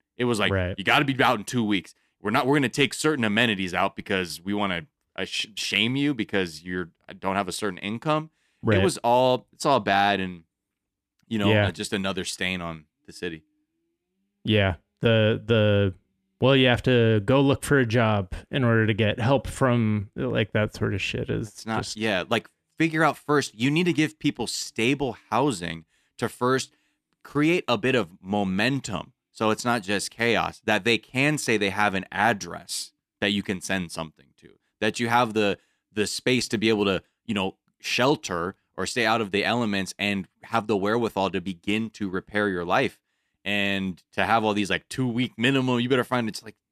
it was like right. you got to be out in two weeks we're not we're going to take certain amenities out because we want to sh- shame you because you don't have a certain income right. it was all it's all bad and you know yeah. just another stain on the city yeah the the well you have to go look for a job in order to get help from like that sort of shit is it's not just, yeah like figure out first you need to give people stable housing to first create a bit of momentum so it's not just chaos that they can say they have an address that you can send something to that you have the the space to be able to you know shelter or stay out of the elements and have the wherewithal to begin to repair your life and to have all these like two week minimum you better find it's like